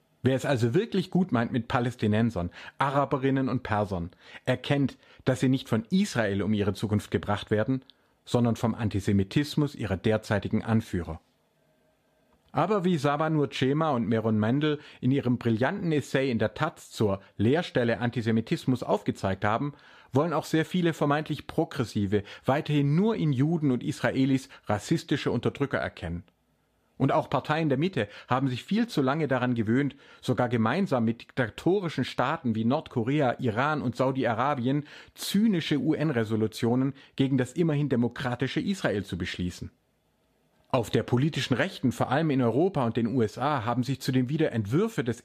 Wer es also wirklich gut meint mit Palästinensern, Araberinnen und Persern, erkennt, dass sie nicht von Israel um ihre Zukunft gebracht werden, sondern vom Antisemitismus ihrer derzeitigen Anführer. Aber wie Sabanur chema und Meron Mendel in ihrem brillanten Essay in der Taz zur Lehrstelle Antisemitismus aufgezeigt haben, wollen auch sehr viele vermeintlich progressive weiterhin nur in Juden und Israelis rassistische Unterdrücker erkennen. Und auch Parteien der Mitte haben sich viel zu lange daran gewöhnt, sogar gemeinsam mit diktatorischen Staaten wie Nordkorea, Iran und Saudi Arabien zynische UN Resolutionen gegen das immerhin demokratische Israel zu beschließen. Auf der politischen Rechten, vor allem in Europa und den USA, haben sich zudem wieder Entwürfe des